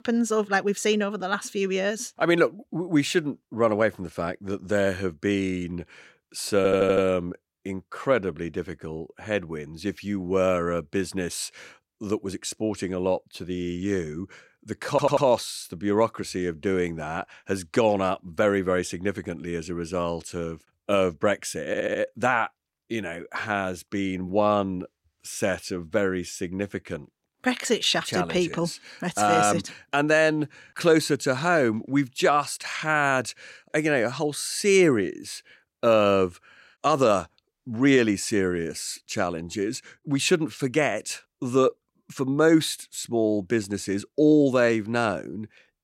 of like we've seen over the last few years i mean look we shouldn't run away from the fact that there have been some incredibly difficult headwinds if you were a business that was exporting a lot to the eu the costs, the bureaucracy of doing that has gone up very, very significantly as a result of, of Brexit. That, you know, has been one set of very significant. Brexit shattered challenges. people. Let's um, face it. And then closer to home, we've just had, a, you know, a whole series of other really serious challenges. We shouldn't forget that. For most small businesses, all they've known